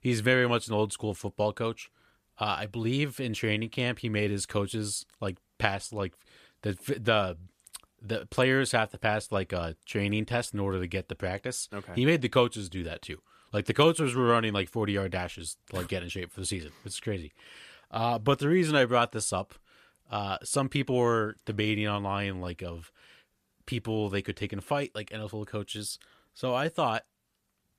he's very much an old school football coach. Uh, I believe in training camp he made his coaches like pass like the the the players have to pass like a training test in order to get the practice okay he made the coaches do that too like the coaches were running like 40 yard dashes to, like get in shape for the season it's crazy uh, but the reason i brought this up uh, some people were debating online like of people they could take in a fight like nfl coaches so i thought